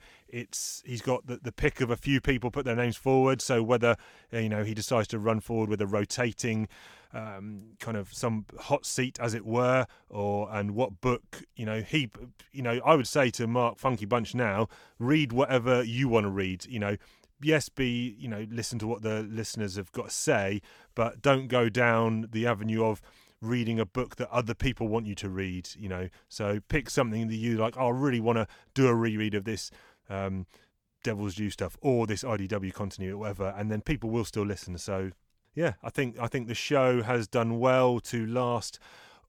it's he's got the, the pick of a few people put their names forward. So whether you know he decides to run forward with a rotating um, kind of some hot seat as it were, or and what book you know he you know I would say to Mark Funky Bunch now read whatever you want to read, you know. Yes, be you know listen to what the listeners have got to say, but don't go down the avenue of reading a book that other people want you to read you know so pick something that you like oh, i really want to do a reread of this um devil's due stuff or this idw continuity or whatever and then people will still listen so yeah i think i think the show has done well to last